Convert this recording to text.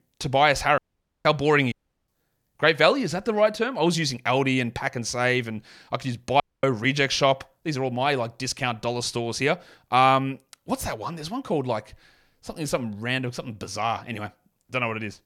Tobias Harris. how boring he Great value, is that the right term? I was using Aldi and Pack and Save, and I could use Buy Low, Reject Shop. These are all my like discount dollar stores here. Um, what's that one? There's one called like something, something random, something bizarre. Anyway, don't know what it is.